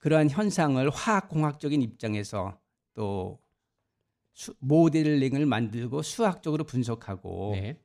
그러한 현상을 화학공학적인 입장에서 또 수, 모델링을 만들고 수학적으로 분석하고